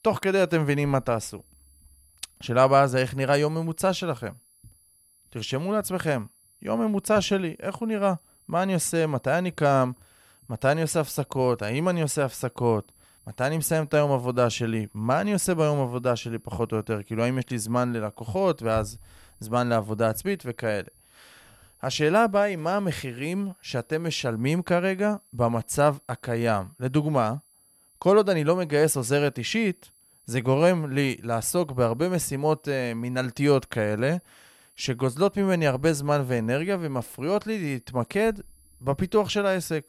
כדי אתם מבינים מה תעשו. השאלה הבאה זה איך נראה יום ממוצע שלכם. תרשמו לעצמכם, יום ממוצע שלי, איך הוא נראה? מה אני עושה, מתי אני קם, מתי אני עושה הפסקות, האם אני עושה הפסקות, מתי אני מסיים את היום עבודה שלי, מה אני עושה ביום עבודה שלי פחות או יותר, כאילו האם יש לי זמן ללקוחות ואז זמן לעבודה עצמית וכאלה. השאלה הבאה היא, מה המחירים שאתם משלמים כרגע במצב הקיים? לדוגמה, כל עוד אני לא מגייס עוזרת אישית, זה גורם לי לעסוק בהרבה משימות uh, מינהלתיות כאלה. שגוזלות ממני הרבה זמן ואנרגיה ומפריעות לי להתמקד בפיתוח של העסק.